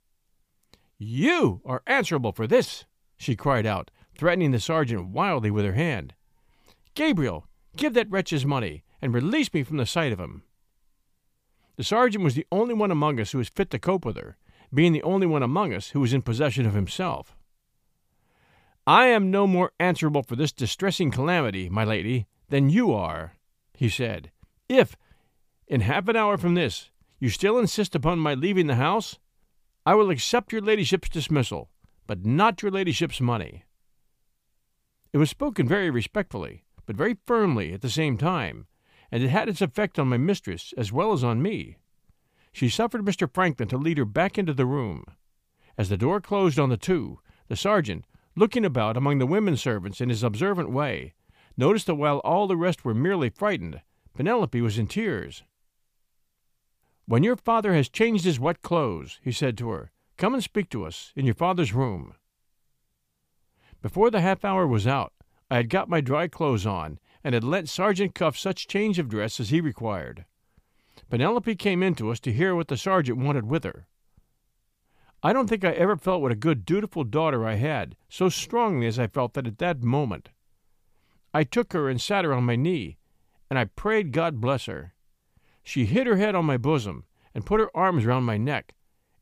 you are answerable for this she cried out threatening the sergeant wildly with her hand gabriel give that wretch his money and release me from the sight of him the sergeant was the only one among us who was fit to cope with her being the only one among us who was in possession of himself i am no more answerable for this distressing calamity my lady than you are he said if in half an hour from this you still insist upon my leaving the house? I will accept your ladyship's dismissal, but not your ladyship's money. It was spoken very respectfully, but very firmly at the same time, and it had its effect on my mistress as well as on me. She suffered Mr. Franklin to lead her back into the room. As the door closed on the two, the sergeant, looking about among the women servants in his observant way, noticed that while all the rest were merely frightened, Penelope was in tears. When your father has changed his wet clothes, he said to her, "Come and speak to us in your father's room before the half hour was out. I had got my dry clothes on and had let Sergeant Cuff such change of dress as he required. Penelope came in to us to hear what the sergeant wanted with her. I don't think I ever felt what a good, dutiful daughter I had, so strongly as I felt that at that moment, I took her and sat her on my knee, and I prayed God bless her. She hid her head on my bosom and put her arms round my neck,